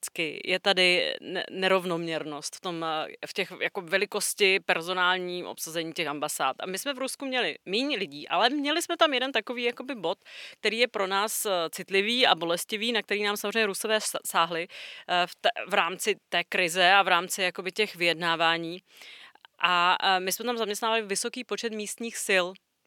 je tady nerovnoměrnost v tom v těch, jako velikosti personálním obsazení těch ambasád. A my jsme v Rusku měli méně lidí, ale měli jsme tam jeden takový jakoby, bod, který je pro nás citlivý a bolestivý, na který nám samozřejmě Rusové sáhly v, tě, v rámci té krize a v rámci jakoby, těch vyjednávání. A my jsme tam zaměstnávali vysoký počet místních sil,